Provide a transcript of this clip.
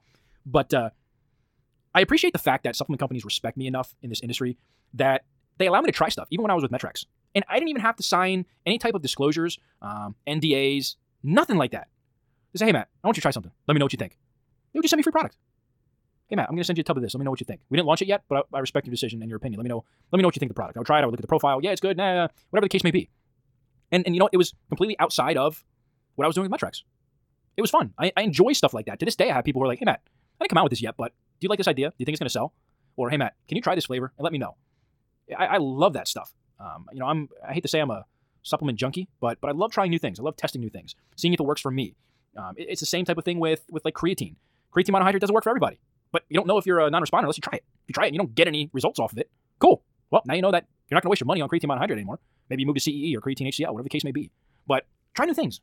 But uh, I appreciate the fact that supplement companies respect me enough in this industry that they allow me to try stuff, even when I was with Metrex. And I didn't even have to sign any type of disclosures, um, NDAs, nothing like that. They say, hey, Matt, I want you to try something. Let me know what you think. They would just send me free products. Hey Matt, I'm gonna send you a tub of this. Let me know what you think. We didn't launch it yet, but I, I respect your decision and your opinion. Let me know, let me know what you think of the product. I would try it. I would look at the profile. Yeah, it's good. Nah, whatever the case may be. And and you know, what? it was completely outside of what I was doing with tracks. It was fun. I I enjoy stuff like that. To this day, I have people who are like, Hey Matt, I didn't come out with this yet, but do you like this idea? Do you think it's gonna sell? Or Hey Matt can you try this flavor and let me know? I, I love that stuff. Um, you know, I'm, I hate to say I'm a supplement junkie, but, but I love trying new things. I love testing new things, seeing if it works for me. Um, it, it's the same type of thing with, with like creatine. Creatine monohydrate doesn't work for everybody, but you don't know if you're a non-responder unless you try it. If you try it and you don't get any results off of it. Cool. Well, now you know that you're not going to waste your money on creatine monohydrate anymore. Maybe you move to CEE or creatine HCL, whatever the case may be. But try new things.